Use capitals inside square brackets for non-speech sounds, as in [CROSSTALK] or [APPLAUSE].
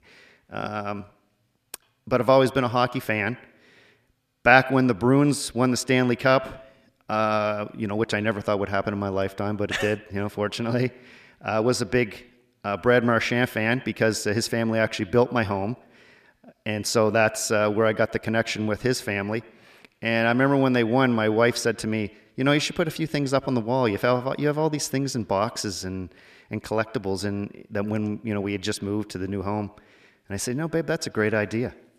um, but i've always been a hockey fan back when the bruins won the stanley cup uh, you know which i never thought would happen in my lifetime but it did [LAUGHS] you know fortunately uh, was a big uh, Brad Marchand fan because uh, his family actually built my home. And so that's uh, where I got the connection with his family. And I remember when they won, my wife said to me, you know, you should put a few things up on the wall. You have all, you have all these things in boxes and, and collectibles And that when, you know, we had just moved to the new home. And I said, no, babe, that's a great idea.